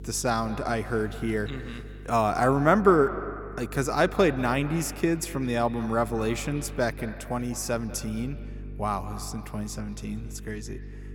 the sound I heard here. Mm-hmm. Uh, I remember because like, I played '90s Kids from the album Revelations back in 2017. Wow, it is in 2017. That's crazy,